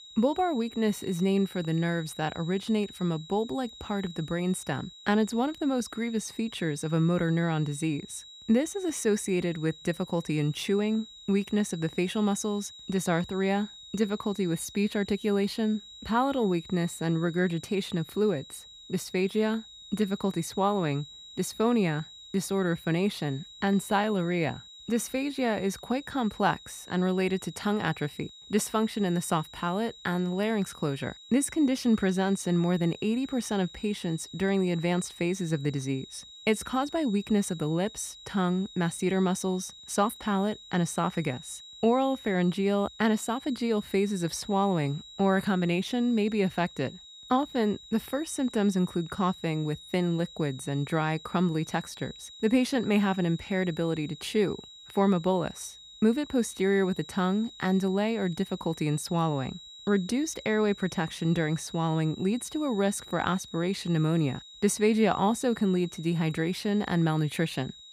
Bulbar weakness is named for the nerves that originate from a bulb like part of the brainstem, and it's one of the most grievous features of a motor neuron disease. This is associated with difficulty in chewing, weakness of the facial muscles, dysarthria, difficulty with speech articulation, palatal weakness and regurgitation of fluids, dysphagia, difficulty swallowing, dysphonia, disorder of phonation, and xylorrhea. Dysphagia is quite complex and related to tongue atrophy, dysfunction in the soft palate, and larynx closure. This condition presents in more than 80% of patients during the advanced phases of the disease. It's caused by weakness of the lips, tongue, masseter muscles, soft palate, and esophagus. Oral, pharyngeal, and esophageal phases of swallowing, or a combination, may be affected. Often, the first symptoms include coughing with thin liquids and dry, crumbly textures. The patient may have an impaired ability to chew. Form a bolus, move it posterior with the tongue, and delay or difficulty in swallowing. Reduced airway protection during swallowing leads to a risk for aspiration pneumonia. Dysphagia also can lead to dehydration and malnutrition.